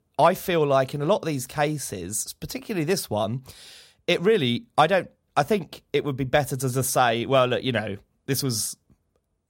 I I feel like in a lot of these cases, particularly this one, it really. I don't. I think it would be better to just say, well, look, you know, this was